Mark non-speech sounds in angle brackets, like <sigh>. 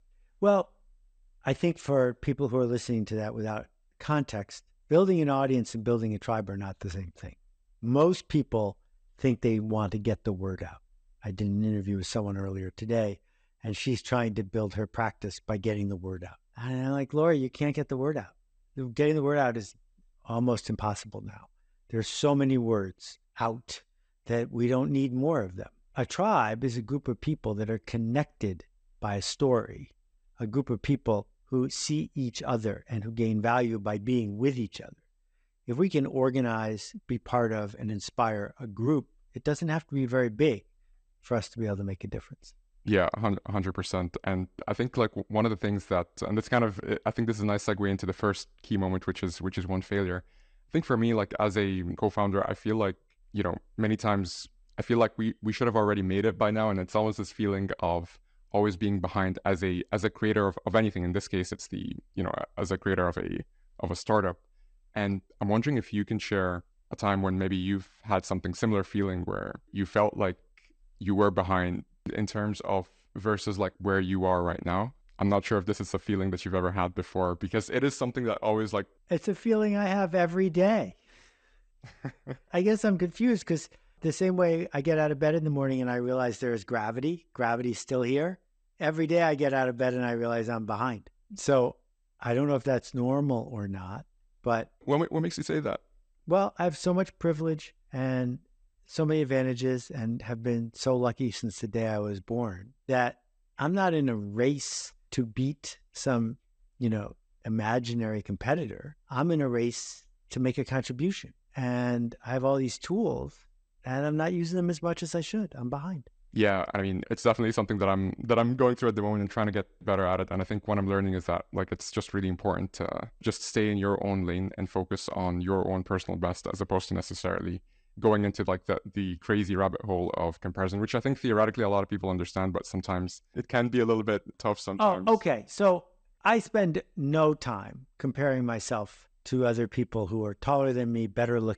Well. I think for people who are listening to that without context, building an audience and building a tribe are not the same thing. Most people think they want to get the word out. I did an interview with someone earlier today, and she's trying to build her practice by getting the word out. And I'm like, Lori, you can't get the word out. Getting the word out is almost impossible now. There's so many words out that we don't need more of them. A tribe is a group of people that are connected by a story. A group of people who see each other and who gain value by being with each other if we can organize be part of and inspire a group it doesn't have to be very big for us to be able to make a difference yeah 100% and i think like one of the things that and it's kind of i think this is a nice segue into the first key moment which is which is one failure i think for me like as a co-founder i feel like you know many times i feel like we we should have already made it by now and it's always this feeling of always being behind as a as a creator of, of anything in this case it's the you know as a creator of a of a startup and I'm wondering if you can share a time when maybe you've had something similar feeling where you felt like you were behind in terms of versus like where you are right now I'm not sure if this is a feeling that you've ever had before because it is something that always like it's a feeling I have every day <laughs> I guess I'm confused because the same way i get out of bed in the morning and i realize there is gravity gravity's still here every day i get out of bed and i realize i'm behind so i don't know if that's normal or not but what, what makes you say that well i have so much privilege and so many advantages and have been so lucky since the day i was born that i'm not in a race to beat some you know imaginary competitor i'm in a race to make a contribution and i have all these tools and I'm not using them as much as I should. I'm behind. Yeah. I mean, it's definitely something that I'm that I'm going through at the moment and trying to get better at it. And I think what I'm learning is that like it's just really important to just stay in your own lane and focus on your own personal best as opposed to necessarily going into like the, the crazy rabbit hole of comparison, which I think theoretically a lot of people understand, but sometimes it can be a little bit tough sometimes. Oh, okay. So I spend no time comparing myself to other people who are taller than me, better